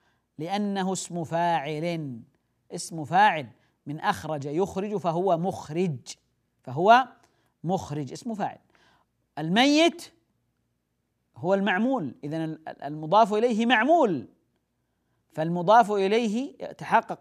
لأنه اسم فاعل اسم فاعل من أخرج يخرج فهو مخرج فهو مخرج اسم فاعل الميت هو المعمول إذا المضاف إليه معمول فالمضاف إليه